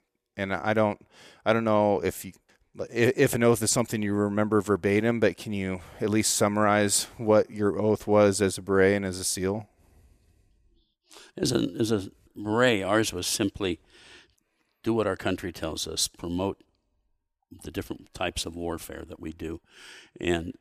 And I don't, I don't know if, you, if an oath is something you remember verbatim, but can you at least summarize what your oath was as a beret and as a seal? As a as a beret, ours was simply do what our country tells us, promote the different types of warfare that we do, and